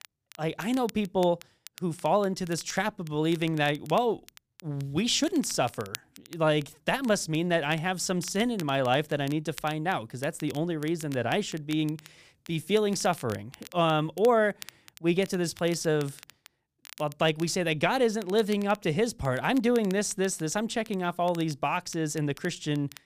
like, I know people who fall into this trap of believing that, well. We shouldn't suffer. Like that must mean that I have some sin in my life that I need to find out, because that's the only reason that I should be be feeling suffering. um Or we get to this place of, but like we say that God isn't living up to His part. I'm doing this, this, this. I'm checking off all these boxes in the Christian